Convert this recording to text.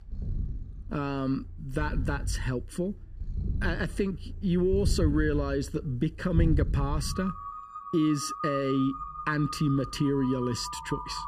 Um, that that's helpful. I think you also realise that becoming a pastor is a anti-materialist choice.